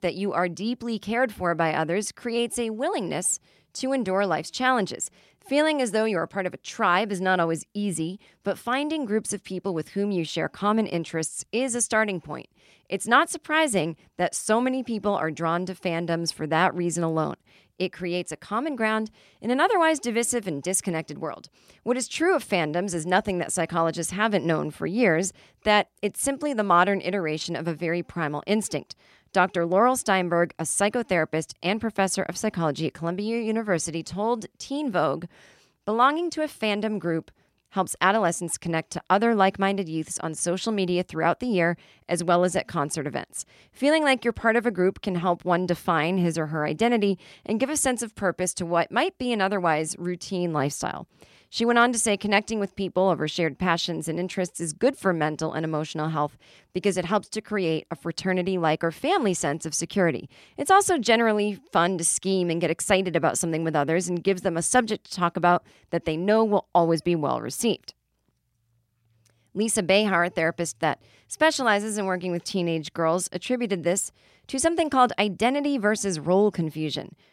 that you are deeply cared for by others creates a willingness to endure life's challenges. Feeling as though you're a part of a tribe is not always easy, but finding groups of people with whom you share common interests is a starting point. It's not surprising that so many people are drawn to fandoms for that reason alone. It creates a common ground in an otherwise divisive and disconnected world. What is true of fandoms is nothing that psychologists haven't known for years, that it's simply the modern iteration of a very primal instinct. Dr. Laurel Steinberg, a psychotherapist and professor of psychology at Columbia University, told Teen Vogue Belonging to a fandom group helps adolescents connect to other like minded youths on social media throughout the year, as well as at concert events. Feeling like you're part of a group can help one define his or her identity and give a sense of purpose to what might be an otherwise routine lifestyle. She went on to say connecting with people over shared passions and interests is good for mental and emotional health because it helps to create a fraternity like or family sense of security. It's also generally fun to scheme and get excited about something with others and gives them a subject to talk about that they know will always be well received. Lisa Behar, a therapist that specializes in working with teenage girls, attributed this to something called identity versus role confusion,